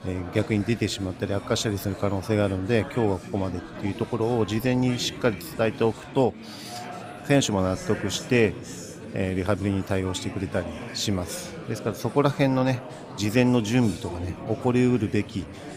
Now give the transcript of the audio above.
逆に出てしまったり、悪化したりする可能性があるので、今日はここまでっていうところを事前にしっかり伝えておくと、選手も納得して、えー、リハビリに対応してくれたりします。ですからそこら辺のね、事前の準備とかね、起こり得るべき